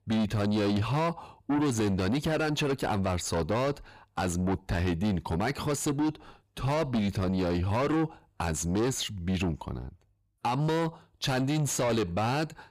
بریتانیایی ها او را زندانی کردند چرا که انور سادات از متحدین کمک خواسته بود تا بریتانیایی ها رو از مصر بیرون کنند اما چندین سال بعد